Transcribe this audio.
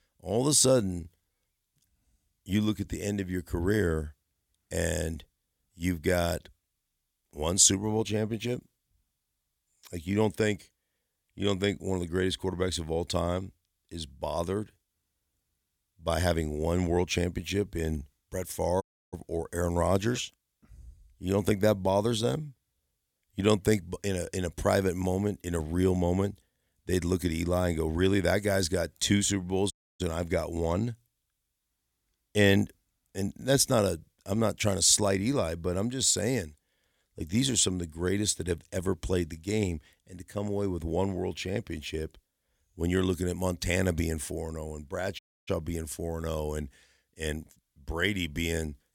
all of a sudden you look at the end of your career and you've got one super bowl championship like you don't think you don't think one of the greatest quarterbacks of all time is bothered by having one world championship in Brett Favre or Aaron Rodgers you don't think that bothers them you don't think in a in a private moment in a real moment they'd look at Eli and go really that guy's got two super bowls and I've got one and and that's not a I'm not trying to slight Eli but I'm just saying like these are some of the greatest that have ever played the game and to come away with one world championship when you're looking at Montana being 4-0 and Bradshaw being 4-0 and and Brady being